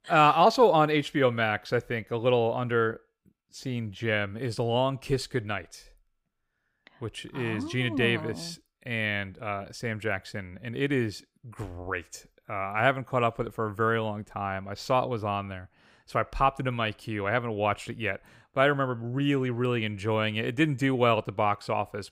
Uh, also on hbo max i think a little under gem is the long kiss goodnight which is gina davis and uh, sam jackson and it is great uh, i haven't caught up with it for a very long time i saw it was on there so i popped it in my queue i haven't watched it yet but i remember really really enjoying it it didn't do well at the box